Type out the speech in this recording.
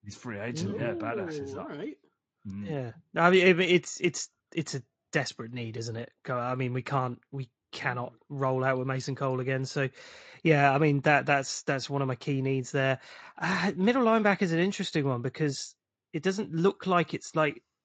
Badash is alright. Yeah. I mean, it's, it's, it's a, desperate need isn't it i mean we can't we cannot roll out with mason cole again so yeah i mean that that's that's one of my key needs there uh, middle linebacker is an interesting one because it doesn't look like it's like